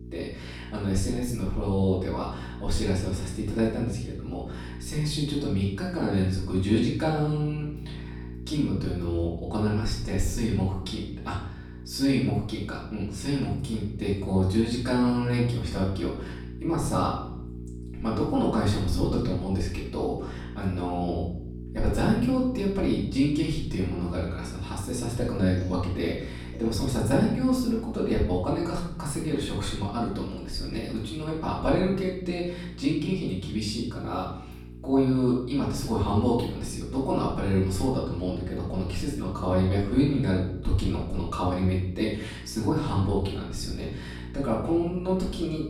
て、の SNS のフォローではお知らせをさせていただいたんですけれども、先週ちょっと3日間連続10時間、勤務といいうのを行いまして水木金水水木金か、うん、水木金金かってこう10時間連勤をしたわけよ。今さ、まあ、どこの会社もそうだと思うんですけど、あの、やっぱ残業ってやっぱり人件費っていうものがあるからさ、発生させたくないわけで、でもそのさ、残業することでやっぱお金が稼げる職種もあると思うんですよね。うちのやっぱアパレル系って人件費に厳しいから、こういう、今ってすごい繁忙期なんですよ。どこのアパレルもそうだと思うんだけど、この季節の変わり目、冬になる時のこの変わり目って、すごい繁忙期なんですよね。だから、この時に、